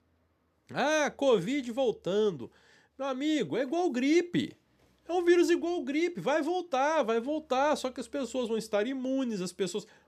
Ah, Covid voltando. Meu amigo, é igual gripe. É um vírus igual gripe, vai voltar, vai voltar, só que as pessoas vão estar imunes, as pessoas.